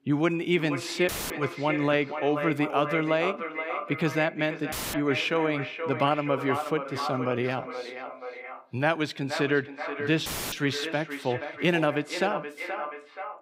you wouldn't even sit with one leg over the other leg because that meant that you were showing the bottom of your foot to somebody else. And that was considered disrespectful in and of itself.